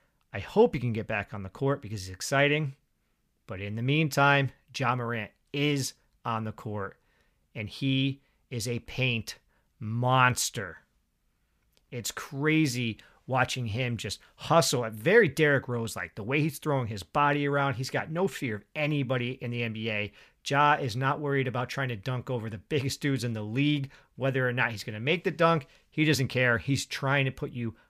I hope he can get back on the court because it's exciting. But in the meantime, John Morant is on the court, and he is a paint monster. It's crazy watching him just hustle at very Derek Rose like the way he's throwing his body around. He's got no fear of anybody in the NBA. Ja is not worried about trying to dunk over the biggest dudes in the league. Whether or not he's going to make the dunk, he doesn't care. He's trying to put you